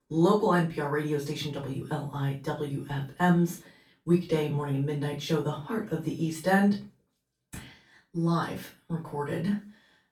local NPR radio station, WLIWFM's. Weekday morning and midnight show, The Heart of the East End, live recorded